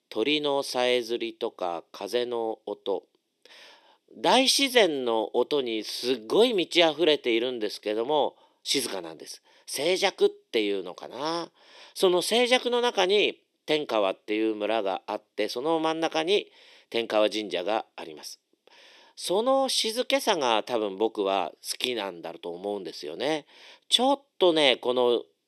鳥のさえずりとか風の音大自然の音にすっごい満ち溢れているんですけども静かなんです。静寂っていうのかなその静寂の中に天川っていう村があってその真ん中に天川神社があります。その静けさが多分僕は好きなんんだろうと思うんですよねちょっとねこの